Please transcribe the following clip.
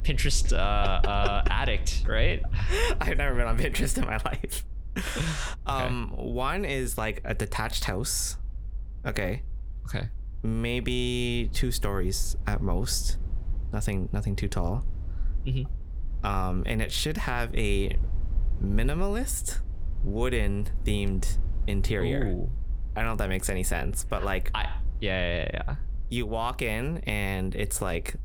Pinterest uh, uh, addict, right? I've never been on Pinterest in my life. okay. Um One is like a detached house. Okay. Okay. Maybe two stories at most. Nothing. Nothing too tall. Mm-hmm. Um, and it should have a minimalist wooden themed interior Ooh. i don't know if that makes any sense but like I, yeah, yeah yeah you walk in and it's like